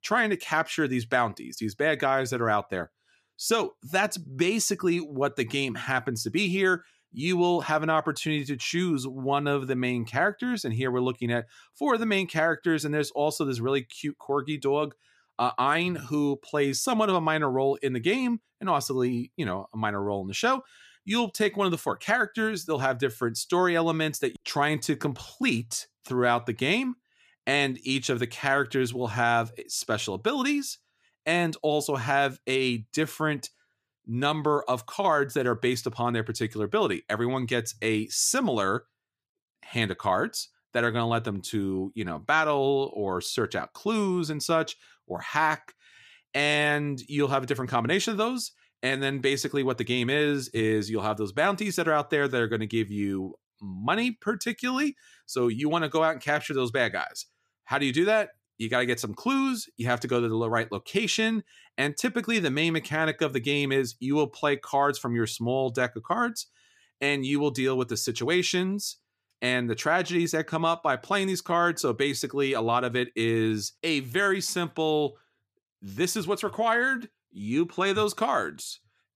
trying to capture these bounties, these bad guys that are out there. So that's basically what the game happens to be here. You will have an opportunity to choose one of the main characters. And here we're looking at four of the main characters. And there's also this really cute corgi dog, uh, Ein, who plays somewhat of a minor role in the game and also, you know, a minor role in the show. You'll take one of the four characters. They'll have different story elements that you're trying to complete throughout the game. And each of the characters will have special abilities and also have a different. Number of cards that are based upon their particular ability. Everyone gets a similar hand of cards that are going to let them to, you know, battle or search out clues and such or hack. And you'll have a different combination of those. And then basically, what the game is, is you'll have those bounties that are out there that are going to give you money, particularly. So you want to go out and capture those bad guys. How do you do that? You got to get some clues. You have to go to the right location. And typically, the main mechanic of the game is you will play cards from your small deck of cards and you will deal with the situations and the tragedies that come up by playing these cards. So, basically, a lot of it is a very simple this is what's required. You play those cards.